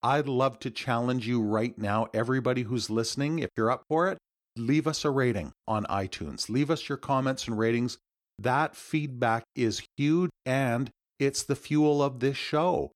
I'd love to challenge you right now. Everybody who's listening, if you're up for it, leave us a rating on iTunes. Leave us your comments and ratings. That feedback is huge and it's the fuel of this show